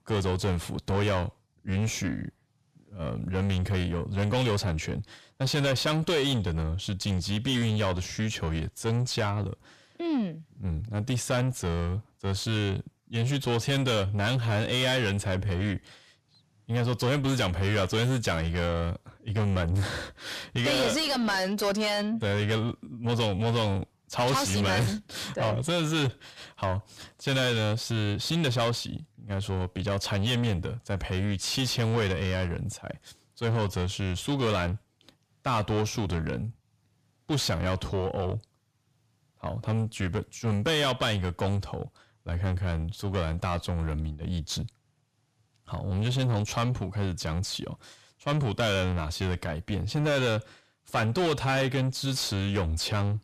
各州政府都要允许，呃，人民可以有人工流产权。那现在相对应的呢，是紧急避孕药的需求也增加了。嗯嗯，那第三则则是延续昨天的南韩 AI 人才培育，应该说昨天不是讲培育啊，昨天是讲一个。一个门，一个對也是一个门。昨天对一个某种某种超级门，門好真的是好。现在呢是新的消息，应该说比较产业面的，在培育七千位的 AI 人才。最后则是苏格兰，大多数的人不想要脱欧。好，他们准备准备要办一个公投，来看看苏格兰大众人民的意志。好，我们就先从川普开始讲起哦、喔。川普带来了哪些的改变？现在的反堕胎跟支持永枪